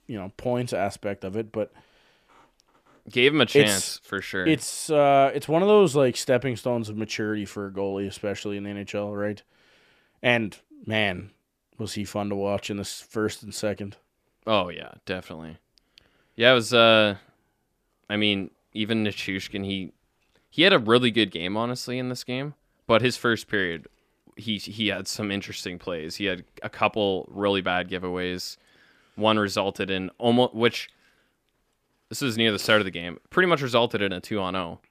you know points aspect of it, but gave him a chance for sure. It's uh, it's one of those like stepping stones of maturity for a goalie, especially in the NHL, right? And man, was he fun to watch in the first and second. Oh yeah, definitely. Yeah, it was. Uh... I mean, even Nichushkin, he he had a really good game, honestly, in this game. But his first period, he he had some interesting plays. He had a couple really bad giveaways. One resulted in almost which this is near the start of the game, pretty much resulted in a two on zero.